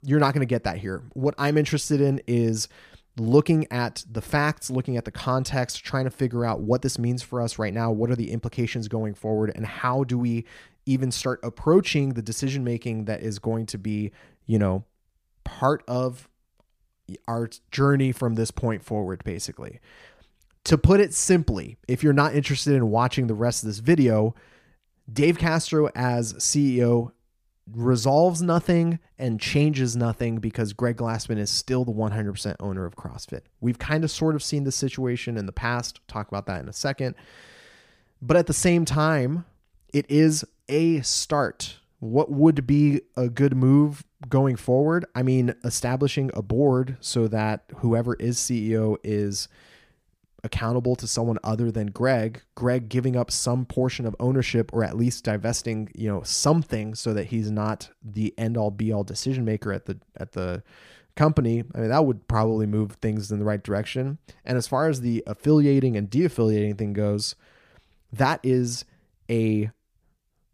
you're not going to get that here. What I'm interested in is looking at the facts, looking at the context, trying to figure out what this means for us right now. What are the implications going forward? And how do we even start approaching the decision making that is going to be, you know, part of our journey from this point forward, basically? To put it simply, if you're not interested in watching the rest of this video, Dave Castro as CEO. Resolves nothing and changes nothing because Greg Glassman is still the 100% owner of CrossFit. We've kind of sort of seen the situation in the past. We'll talk about that in a second. But at the same time, it is a start. What would be a good move going forward? I mean, establishing a board so that whoever is CEO is accountable to someone other than Greg, Greg giving up some portion of ownership or at least divesting, you know, something so that he's not the end all be all decision maker at the at the company. I mean, that would probably move things in the right direction. And as far as the affiliating and de deaffiliating thing goes, that is a